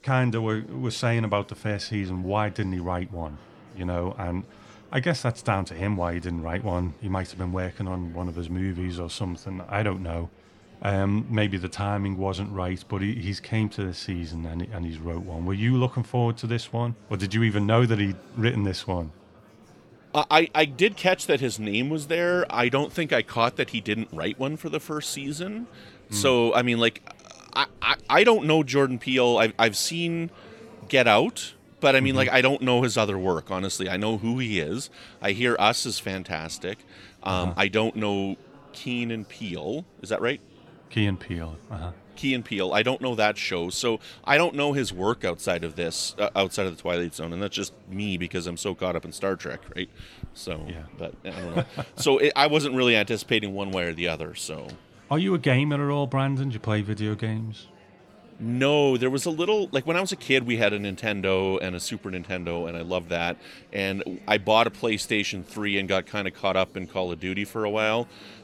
kind of were, were saying about the first season why didn't he write one you know and i guess that's down to him why he didn't write one he might have been working on one of his movies or something i don't know um, maybe the timing wasn't right but he, he's came to the season and, he, and he's wrote one were you looking forward to this one or did you even know that he'd written this one I, I did catch that his name was there. I don't think I caught that he didn't write one for the first season. Mm. So, I mean, like, I, I, I don't know Jordan Peele. I've, I've seen Get Out, but I mean, mm-hmm. like, I don't know his other work, honestly. I know who he is. I hear Us is fantastic. Um, uh-huh. I don't know Keen and Peele. Is that right? Keenan Peele. Uh huh. Key and peel I don't know that show, so I don't know his work outside of this, uh, outside of the Twilight Zone, and that's just me because I'm so caught up in Star Trek, right? So, yeah. But I don't know. so it, I wasn't really anticipating one way or the other. So, are you a gamer at all, Brandon? Do you play video games? No, there was a little like when I was a kid, we had a Nintendo and a Super Nintendo, and I loved that. And I bought a PlayStation Three and got kind of caught up in Call of Duty for a while.